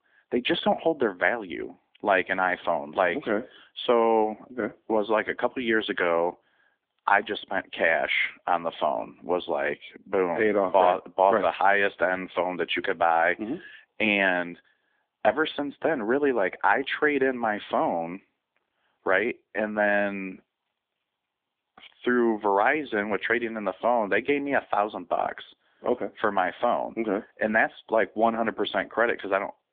they just don't hold their value like an iPhone like okay. so okay. was like a couple of years ago I just spent cash on the phone was like boom Paid off, bought, right? bought right. the highest end phone that you could buy mm-hmm. and ever since then really like I trade in my phone Right, and then through Verizon with trading in the phone, they gave me a thousand bucks. Okay, for my phone. Okay, and that's like one hundred percent credit because I don't